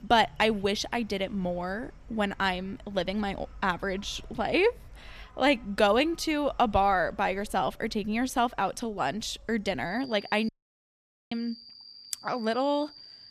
but I wish I did it more when I'm living my average life. Like going to a bar by yourself or taking yourself out to lunch or dinner, like, I know seem a little,